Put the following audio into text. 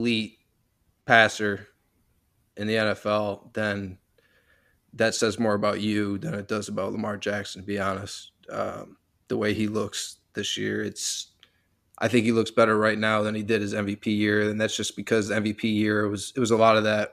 passer in the NFL then that says more about you than it does about Lamar Jackson to be honest um, the way he looks this year it's i think he looks better right now than he did his MVP year and that's just because MVP year it was it was a lot of that